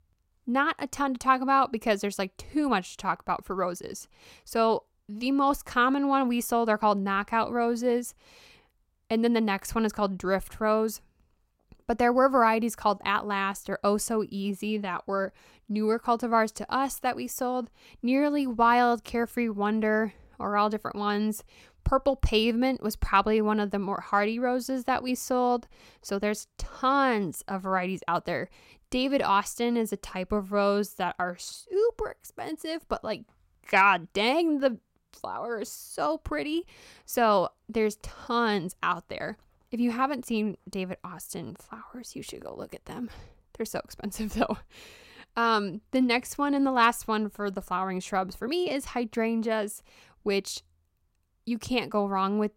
Not a ton to talk about because there's like too much to talk about for roses. So, the most common one we sold are called knockout roses. And then the next one is called drift rose. But there were varieties called at last or oh so easy that were newer cultivars to us that we sold, nearly wild carefree wonder or all different ones. Purple pavement was probably one of the more hardy roses that we sold. So there's tons of varieties out there. David Austin is a type of rose that are super expensive, but like, god dang, the flower is so pretty. So there's tons out there. If you haven't seen David Austin flowers, you should go look at them. They're so expensive, though. Um, the next one and the last one for the flowering shrubs for me is hydrangeas, which you can't go wrong with